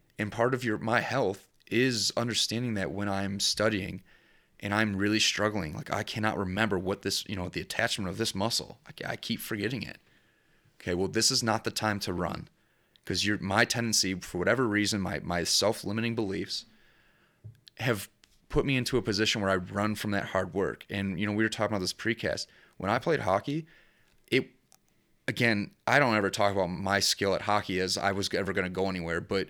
and part of your my health is understanding that when i'm studying and i'm really struggling like i cannot remember what this you know the attachment of this muscle like, i keep forgetting it okay well this is not the time to run because you my tendency for whatever reason my my self-limiting beliefs have put me into a position where i run from that hard work and you know we were talking about this precast when i played hockey it again i don't ever talk about my skill at hockey as i was ever going to go anywhere but